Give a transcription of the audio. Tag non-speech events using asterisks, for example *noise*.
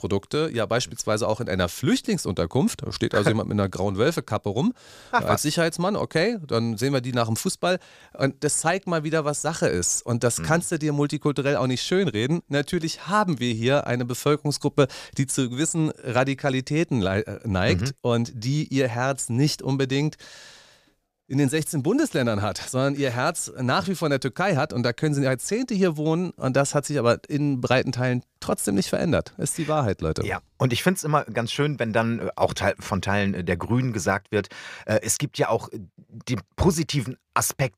ja beispielsweise auch in einer Flüchtlingsunterkunft. Da Steht also *laughs* jemand mit einer grauen Wölfe Kappe rum Aha. als Sicherheitsmann, okay? Dann sehen wir die nach dem Fußball. Und das zeigt mal wieder, was Sache ist. Und das mhm. kannst du dir multikulturell auch nicht schön reden. Natürlich haben wir hier eine Bevölkerungsgruppe, die zu gewissen Radikalitäten le- neigt mhm. und die ihr Herz nicht unbedingt in den 16 Bundesländern hat, sondern ihr Herz nach wie vor in der Türkei hat. Und da können sie Jahrzehnte hier wohnen. Und das hat sich aber in breiten Teilen... Trotzdem nicht verändert. Ist die Wahrheit, Leute. Ja, und ich finde es immer ganz schön, wenn dann auch te- von Teilen der Grünen gesagt wird, äh, es gibt ja auch den positiven